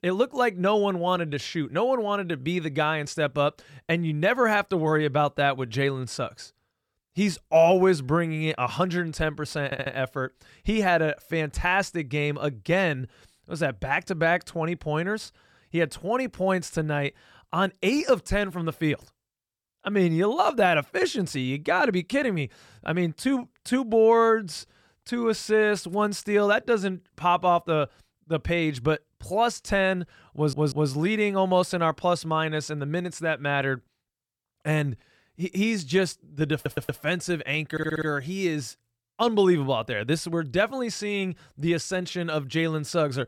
It looked like no one wanted to shoot. No one wanted to be the guy and step up. And you never have to worry about that with Jalen Sucks. He's always bringing it 110% effort. He had a fantastic game again. It was that back-to-back 20-pointers. He had 20 points tonight on eight of 10 from the field i mean you love that efficiency you gotta be kidding me i mean two two boards two assists one steal that doesn't pop off the, the page but plus 10 was leading almost in our plus minus in the minutes that mattered and he, he's just the defensive anchor he is unbelievable out there this we're definitely seeing the ascension of jalen suggs or